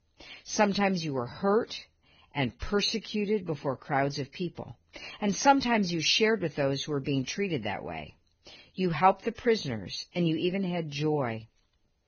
Sometimes you were hurt. And persecuted before crowds of people. And sometimes you shared with those who were being treated that way. You helped the prisoners and you even had joy.